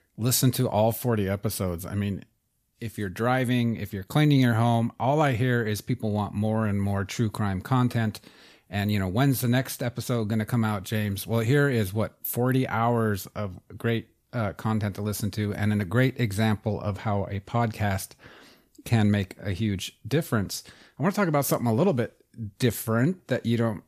listen to all 40 episodes. I mean, if you're driving, if you're cleaning your home, all I hear is people want more and more true crime content. And, you know, when's the next episode going to come out, James? Well, here is what 40 hours of great. Uh, content to listen to, and in a great example of how a podcast can make a huge difference. I want to talk about something a little bit different that you don't